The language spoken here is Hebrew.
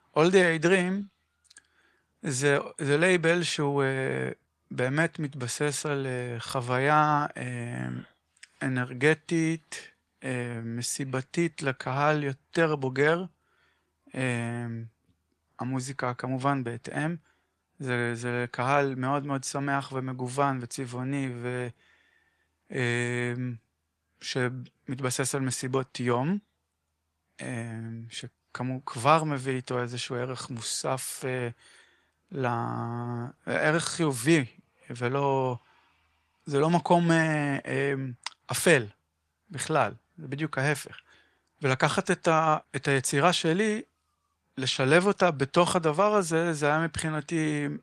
אולדיה אי דרים, זה לייבל שהוא äh, באמת מתבסס על uh, חוויה äh, אנרגטית, äh, מסיבתית לקהל יותר בוגר, äh, המוזיקה כמובן בהתאם, זה, זה קהל מאוד מאוד שמח ומגוון וצבעוני ו, äh, שמתבסס על מסיבות יום, äh, שכמובן כבר מביא איתו איזשהו ערך מוסף äh, לערך חיובי, ולא, זה לא מקום אה, אה, אפל בכלל, זה בדיוק ההפך. ולקחת את, ה, את היצירה שלי, לשלב אותה בתוך הדבר הזה, זה היה מבחינתי